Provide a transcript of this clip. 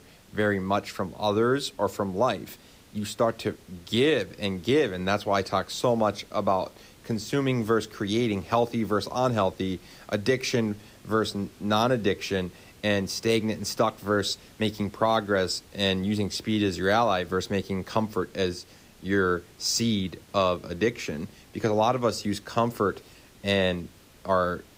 very much from others or from life. You start to give and give. And that's why I talk so much about consuming versus creating, healthy versus unhealthy, addiction versus non addiction, and stagnant and stuck versus making progress and using speed as your ally versus making comfort as your seed of addiction. Because a lot of us use comfort and are